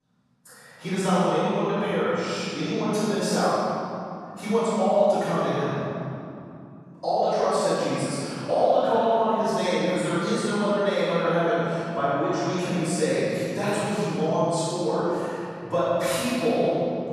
He does not want anyone to perish, anyone to miss out. He wants all to come to him, all to trust in Jesus, all to call upon his name because there is no other name under heaven by which we can be saved. He, that's what he longs for. But people,